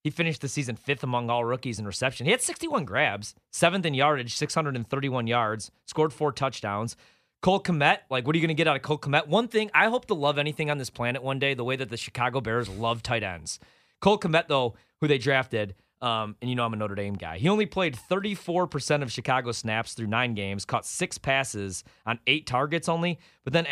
He finished the season fifth among all rookies in reception. He had 61 grabs, seventh in yardage, 631 yards, scored four touchdowns. Cole Komet, like what are you gonna get out of Cole Komet? One thing I hope to love anything on this planet one day, the way that the Chicago Bears love tight ends. Cole Komet, though, who they drafted, um, and you know I'm a Notre Dame guy. He only played 34 percent of Chicago snaps through nine games, caught six passes on eight targets only. But then